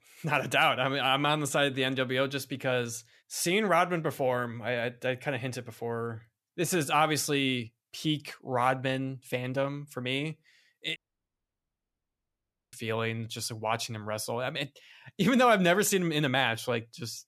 Not a doubt. I mean I'm on the side of the NWO just because seeing Rodman perform, I I, I kind of hinted before. This is obviously peak Rodman fandom for me. feeling, just watching him wrestle. I mean even though I've never seen him in a match, like